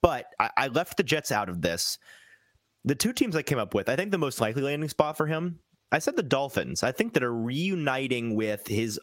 But I, I left the Jets out of this. The two teams I came up with, I think the most likely landing spot for him, I said the Dolphins. I think that a reuniting with his